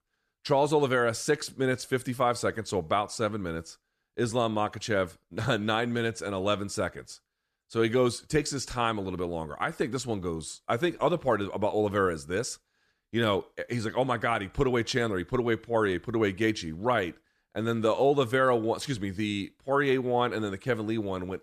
Charles Oliveira six minutes fifty five seconds, so about seven minutes. Islam Makachev nine minutes and eleven seconds, so he goes takes his time a little bit longer. I think this one goes. I think other part of, about Oliveira is this, you know, he's like, oh my god, he put away Chandler, he put away Poirier, He put away Gaethje, right? And then the Oliveira one, excuse me, the Poirier one, and then the Kevin Lee one